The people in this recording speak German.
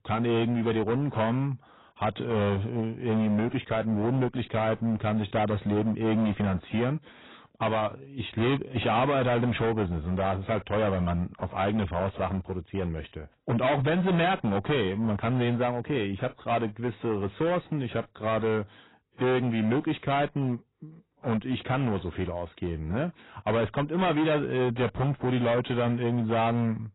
kann irgendwie über die runden kommen, hat ja. äh, irgendwie Möglichkeiten, Wohnmöglichkeiten, kann sich da das leben irgendwie finanzieren, aber ich lebe ich arbeite halt im Showbusiness und da ist es halt teuer, wenn man auf eigene Faust Sachen produzieren möchte. Und auch wenn sie merken, okay, man kann sehen sagen, okay, ich habe gerade gewisse Ressourcen, ich habe gerade irgendwie Möglichkeiten und ich kann nur so viel ausgeben, ne? Aber es kommt immer wieder äh, der Punkt, wo die Leute dann irgendwie sagen: